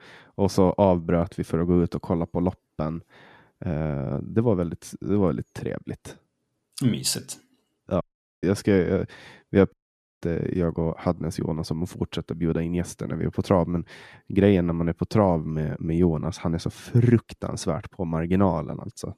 och så avbröt vi för att gå ut och kolla på loppen. Det var väldigt, det var väldigt trevligt. Mysigt. Ja, jag ska, jag, vi har pratat lite, jag och Hadnes-Jonas, om att fortsätta bjuda in gäster när vi är på trav. Men grejen när man är på trav med, med Jonas, han är så fruktansvärt på marginalen. Alltså.